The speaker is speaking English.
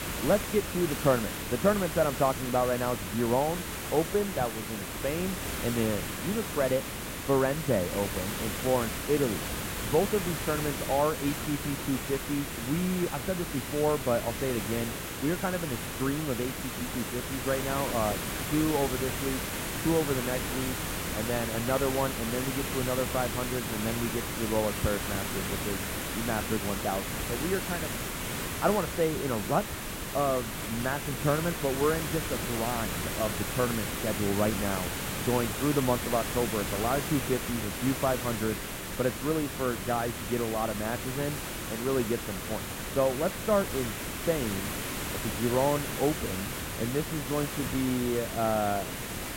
Let's get to the tournaments. The tournaments that I'm talking about right now is the Giron Open that was in Spain and the Unicredit Firenze Open in Florence, Italy. Both of these tournaments are ATP 250s. We, I've said this before, but I'll say it again. We are kind of in a stream of ATP 250s right now. Uh, two over this week, two over the next week, and then another one, and then we get to another 500s, and then we get to the Rolex Paris Masters, which is the Masters 1000. So we are kind of, I don't want to say in a rut, of massive tournaments, but we're in just a grind of the tournament schedule right now going through the month of October. It's a lot of 250s, a few 500s, but it's really for guys to get a lot of matches in and really get some points. So let's start in Spain at the Giron Open, and this is going to be. Uh,